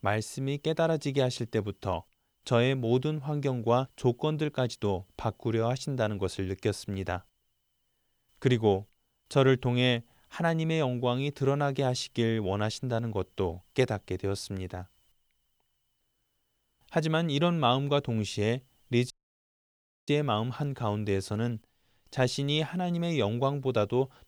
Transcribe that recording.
말씀이 깨달아지게 하실 때부터 저의 모든 환경과 조건들까지도 바꾸려 하신다는 것을 느꼈습니다. 그리고 저를 통해 하나님의 영광이 드러나게 하시길 원하신다는 것도 깨닫게 되었습니다. 하지만 이런 마음과 동시에 리즈의 마음 한 가운데에서는 자신이 하나님의 영광보다도